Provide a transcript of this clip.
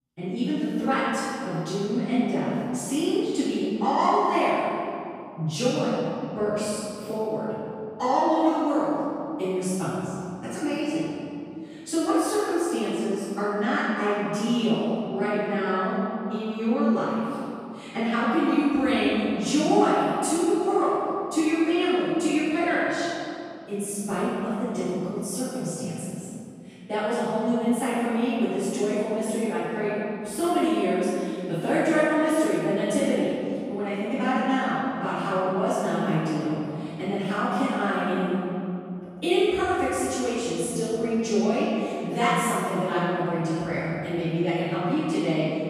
and even the threat of doom and death seemed to be all there, joy bursts forward all over the world in response. That's amazing. So, what circumstances are not ideal right now in your life? And how can you bring joy to the world, to your family, to your parish, in spite of the difficult circumstances? That was a whole new insight for me with this joyful mystery of I've prayed so many years, the third joyful mystery, the Nativity. But when I think about it now, about how it was not ideal, and then how can I, in an Imperfect situations still bring joy. That's something that I want to bring to prayer. And maybe that can help you today